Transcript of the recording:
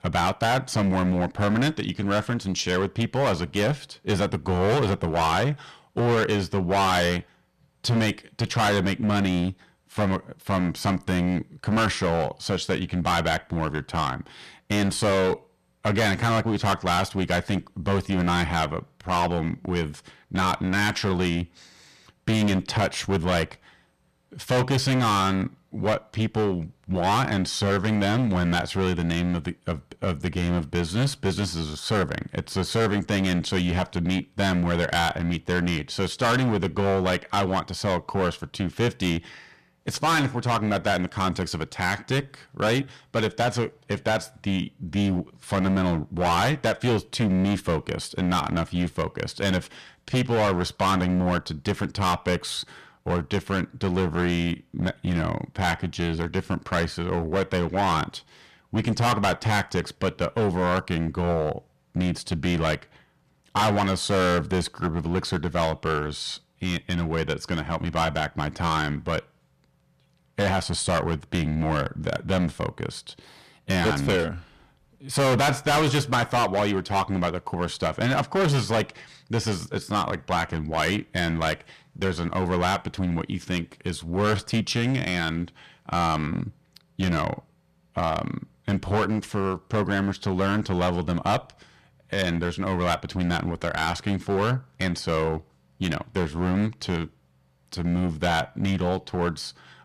about that somewhere more permanent that you can reference and share with people as a gift. Is that the goal? Is that the why? Or is the why to make to try to make money from from something commercial such that you can buy back more of your time and so again kind of like what we talked last week i think both you and i have a problem with not naturally being in touch with like focusing on what people want and serving them when that's really the name of the of, of the game of business business is a serving it's a serving thing and so you have to meet them where they're at and meet their needs so starting with a goal like i want to sell a course for 250 it's fine if we're talking about that in the context of a tactic, right? but if that's a, if that's the the fundamental why, that feels too me focused and not enough you focused. and if people are responding more to different topics or different delivery, you know, packages or different prices or what they want, we can talk about tactics, but the overarching goal needs to be like i want to serve this group of elixir developers in, in a way that's going to help me buy back my time, but it has to start with being more that, them focused. And that's fair. So that's that was just my thought while you were talking about the core stuff. And of course, it's like this is it's not like black and white. And like there's an overlap between what you think is worth teaching and um, you know um, important for programmers to learn to level them up. And there's an overlap between that and what they're asking for. And so you know there's room to. To move that needle towards